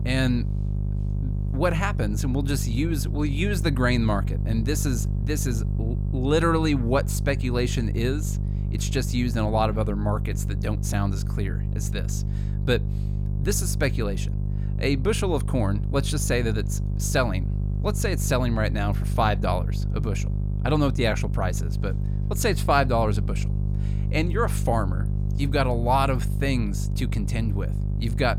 and what happens and we'll just use we'll use the grain market and this is this is l- literally what speculation is it's just used in a lot of other markets that don't sound as clear as this but this is speculation a bushel of corn, let's just say that it's selling. Let's say it's selling right now for $5 a bushel. I don't know what the actual price is, but let's say it's $5 a bushel. And you're a farmer, you've got a lot of things to contend with. You've got